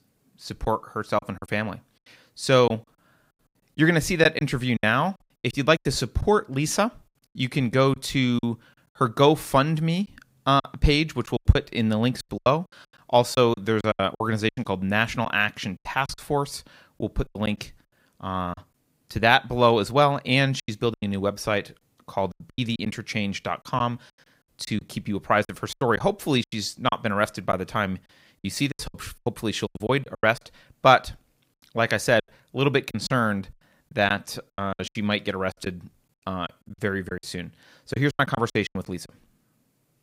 support herself and her family. So you're going to see that interview now. If you'd like to support Lisa, you can go to her gofundme uh, page which we'll put in the links below also there's an organization called national action task force we'll put the link uh, to that below as well and she's building a new website called be the to keep you apprised of her story hopefully she's not been arrested by the time you see this hopefully she'll avoid arrest but like i said a little bit concerned that uh, she might get arrested uh very very soon. So here's my conversation with Lisa.